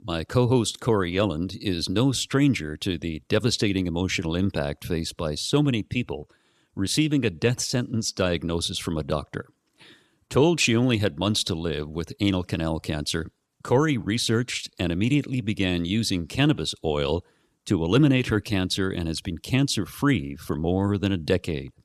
My co host, Corey Yelland, is no stranger to the devastating emotional impact faced by so many people receiving a death sentence diagnosis from a doctor. Told she only had months to live with anal canal cancer, Corey researched and immediately began using cannabis oil. To eliminate her cancer and has been cancer free for more than a decade.